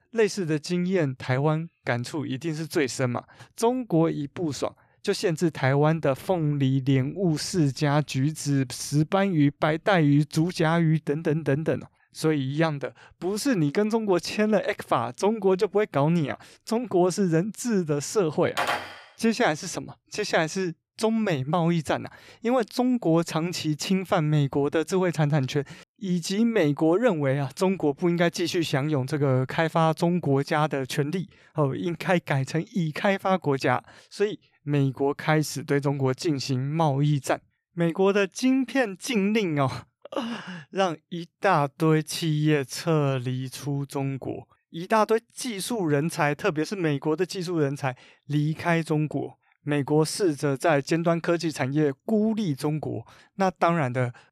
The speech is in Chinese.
类似的经验，台湾感触一定是最深嘛。中国一不爽，就限制台湾的凤梨、莲雾、世家、橘子、石斑鱼、白带鱼、竹荚鱼等等等等、啊、所以一样的，不是你跟中国签了 X 法，中国就不会搞你啊。中国是人治的社会啊。接下来是什么？接下来是。中美贸易战啊，因为中国长期侵犯美国的智慧产产权，以及美国认为啊，中国不应该继续享有这个开发中国家的权利，哦，应该改成已开发国家，所以美国开始对中国进行贸易战。美国的晶片禁令哦，让一大堆企业撤离出中国，一大堆技术人才，特别是美国的技术人才离开中国。美国试着在尖端科技产业孤立中国，那当然的